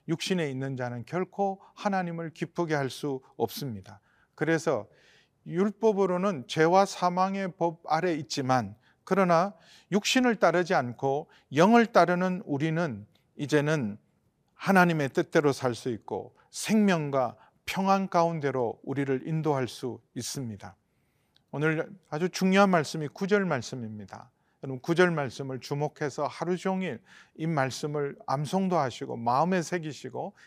육신에 있는 자는 결코 하나님을 기쁘게 할수 없습니다. 그래서 율법으로는 죄와 사망의 법 아래 있지만 그러나 육신을 따르지 않고 영을 따르는 우리는 이제는 하나님의 뜻대로 살수 있고 생명과 평안 가운데로 우리를 인도할 수 있습니다. 오늘 아주 중요한 말씀이 구절 말씀입니다. 구절 말씀을 주목해서 하루 종일 이 말씀을 암송도 하시고 마음에 새기시고